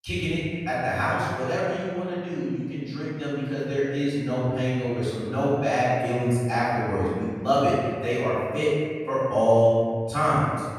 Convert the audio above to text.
kicking it at the house, whatever you want to do, you can drink them because there is no hangover. So, no bad feelings afterwards. We love it. They are fit for all times.